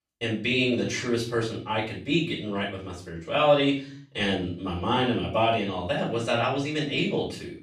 and being the truest person I could be, getting right with my spirituality and my mind and my body and all that, was that I was even able to.